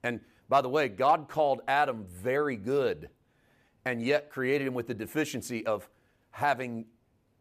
And by the way, God called Adam very good and yet created him with the deficiency of having,